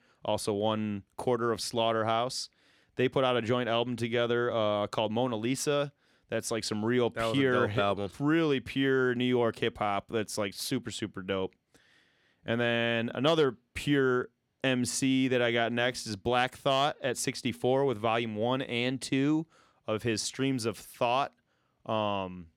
Also, one quarter of Slaughterhouse. They put out a joint album together uh, called Mona Lisa. That's like some real pure, really pure New York hip hop that's like super, super dope. And then another pure MC that I got next is Black Thought at 64 with volume one and two of his Streams of Thought, um,